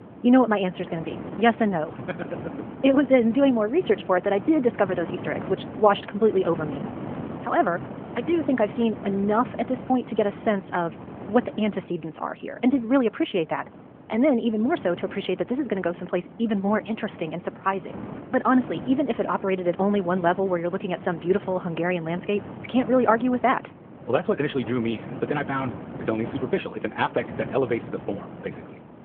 You know what my answer is gonna be. Yes and no. it was in doing more research for it that I did discover those Easter eggs, which washed completely over me. However, I do think I've seen enough at this point to get a sense of what the antecedents are here and to really appreciate that. And then, even more so, to appreciate that this is going to go someplace even more interesting and surprising. But honestly, even if it operated at only one level where you're looking at some beautiful Hungarian landscape, I can't really argue with that. Well, that's what initially drew me in. But then I found it's only superficial. It's an affect that elevates the form, basically.